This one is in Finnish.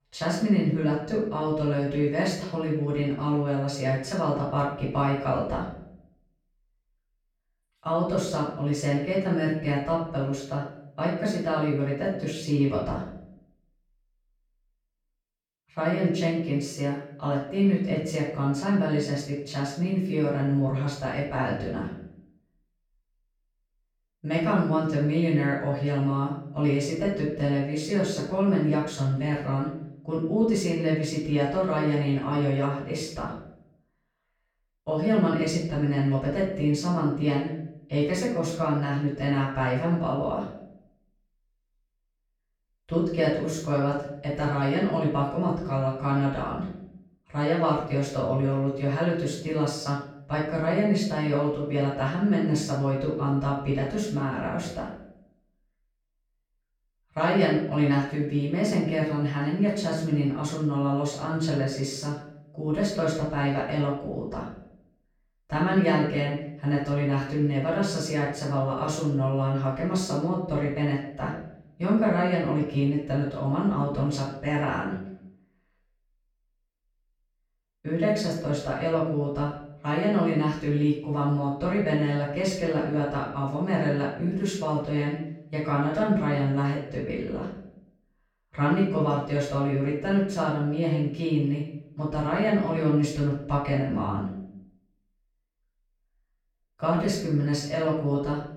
Jasminein hylätty auto löytyi West Hollywoodin alueella sijaitsevalta parkkipaikalta. Autossa oli selkeitä merkkejä tappelusta, vaikka sitä oli yritetty siivota. Ryan Jenkinsia alettiin nyt etsiä kansainvälisesti Jasmin Fioren murhasta epäiltynä. Megan Want a Millionaire ohjelmaa oli esitetty televisiossa kolmen jakson verran, kun uutisiin levisi tieto Ryanin ajojahdista. Ohjelman esittäminen lopetettiin saman tien, eikä se koskaan nähnyt enää päivän valoa. Tutkijat uskoivat, että Ryan oli pakomatkalla Kanadaan. Rajavartiosto oli ollut jo hälytystilassa, vaikka Ryanista ei oltu vielä tähän mennessä voitu antaa pidätysmääräystä. Ryan oli nähty viimeisen kerran hänen ja Jasminein asunnolla Los Angelesissa 16. päivä elokuuta. Tämän jälkeen hänet oli nähty Nevadassa sijaitsevalla asunnollaan hakemassa moottorivenettä, jonka Rajan oli kiinnittänyt oman autonsa perään. 19. elokuuta Rajan oli nähty liikkuvan moottoriveneellä keskellä yötä avomerellä Yhdysvaltojen ja Kanadan rajan lähettyvillä. Rannikkovartiosta oli yrittänyt saada miehen kiinni, mutta Rajan oli onnistunut pakenemaan. 20. elokuuta